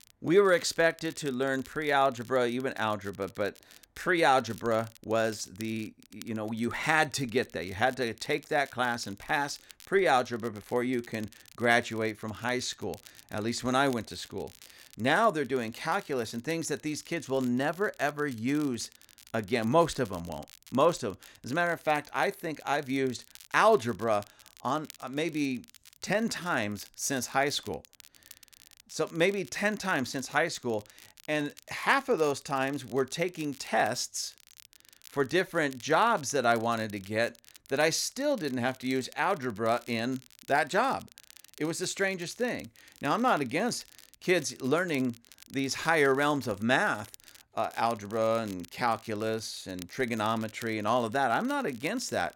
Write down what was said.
um we were expected to learn pre-algebra even algebra but pre-algebra was the you know you had to get there you had to take that class and pass pre-algebra before you can graduate from high school at least when i went to school now they're doing calculus and things that these kids will never ever use again most of them won't most of them. As a matter of fact, I think I've used algebra on maybe 10 times since high school. So, maybe 10 times since high school. And half of those times were taking tests for different jobs that I wanted to get that I still didn't have to use algebra in that job. It was the strangest thing. Now, I'm not against kids learning these higher realms of math. Uh, algebra and calculus and trigonometry and all of that. I'm not against that.